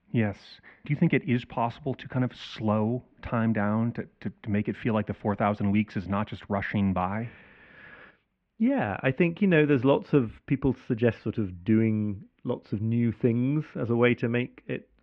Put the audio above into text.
Yes. Do you think it is possible to kind of slow time down to, to, to make it feel like the 4,000 weeks is not just rushing by? Yeah. I think, you know, there's lots of people suggest sort of doing lots of new things as a way to make it